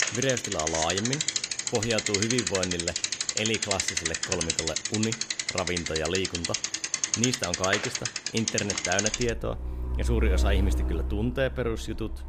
Vireystila on laajemmin, pohjautuu hyvinvoinnille eli klassiselle kolmikolle uni, ravinto ja liikunta. Niistä on kaikista, internet täynnä tietoa ja suuri osa ihmistä kyllä tuntee perusjutut,